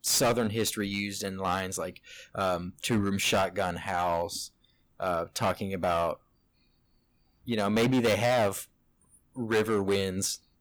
southern history used in lines like um two-room shotgun house uh talking about you know maybe they have river winds